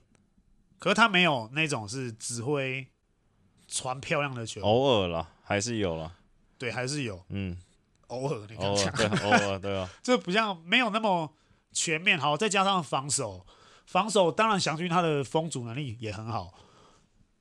。可是他没有那种是指挥传漂亮的球，偶尔了，还是有了，对，还是有，嗯，偶尔，你个，偶尔，对啊，这、啊、不像没有那么。全面好，再加上防守，防守当然祥军他的封阻能力也很好